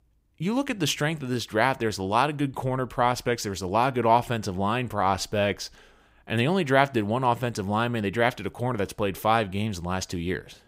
you look at the strength of this draft, there's a lot of good corner prospects. There's a lot of good offensive line prospects. And they only drafted one offensive lineman. They drafted a corner that's played five games in the last two years.